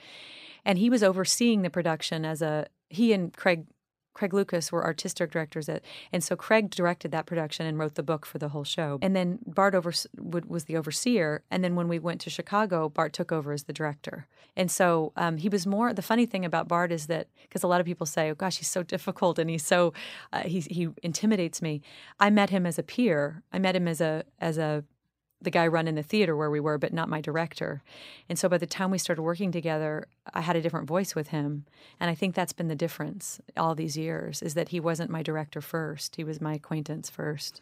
and he was overseeing the production as a he and craig Craig Lucas were artistic directors at, and so Craig directed that production and wrote the book for the whole show. And then Bart was the overseer. And then when we went to Chicago, Bart took over as the director. And so um, he was more. The funny thing about Bart is that because a lot of people say, "Oh gosh, he's so difficult and he's so uh, he he intimidates me," I met him as a peer. I met him as a as a the guy run in the theater where we were but not my director and so by the time we started working together i had a different voice with him and i think that's been the difference all these years is that he wasn't my director first he was my acquaintance first